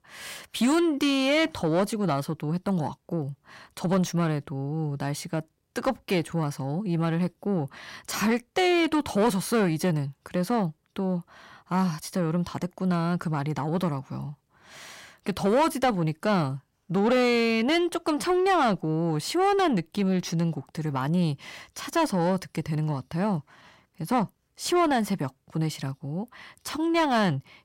비온뒤에 더워지고 나서도 했던 것 같고 저번 주말에도 날씨가 뜨겁게 좋아서 이 말을 했고, 잘 때도 더워졌어요, 이제는. 그래서 또, 아, 진짜 여름 다 됐구나. 그 말이 나오더라고요. 더워지다 보니까 노래는 조금 청량하고 시원한 느낌을 주는 곡들을 많이 찾아서 듣게 되는 것 같아요. 그래서, 시원한 새벽 보내시라고 청량한